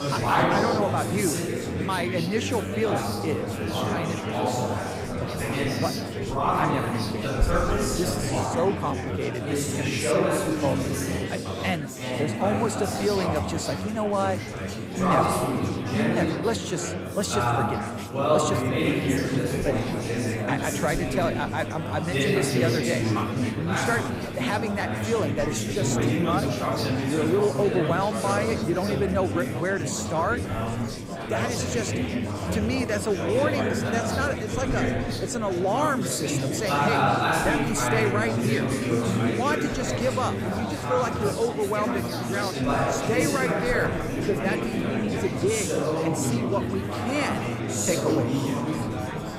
i, I, I don't know about you my initial feeling is this is my initial feeling okay wow what i'm never going to figure this out this is so complicated this is going to be so difficult I, and there's almost a feeling of just like you know what never mind never let's just let's just forget this let's just forget this I, I tried to tell you, I, I, I mentioned this the other day. When you start having that feeling that it's just too much, you're a little overwhelmed by it, you don't even know re- where to start. That is just, to me, that's a warning. That's not, it's like a, it's an alarm system saying, hey, that means stay right here. When, when you want to just give up, when you just feel like you're overwhelmed and you're drowning, stay right there because that means we need to dig and see what we can take away from this.